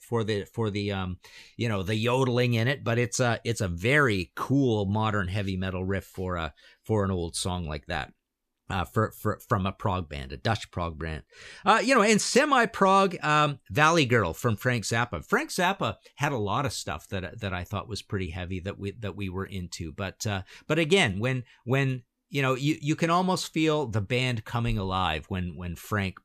for the, for the, um, you know, the yodeling in it, but it's a, it's a very cool modern heavy metal riff for a, for an old song like that, uh, for, for, from a prog band, a Dutch prog brand, uh, you know, and semi prog, um, Valley Girl from Frank Zappa. Frank Zappa had a lot of stuff that, that I thought was pretty heavy that we, that we were into. But, uh, but again, when, when you know, you you can almost feel the band coming alive when when Frank,